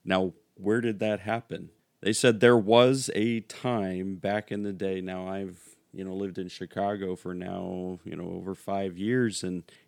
now where did that happen. They said there was a time back in the day now I've you know lived in Chicago for now you know over 5 years and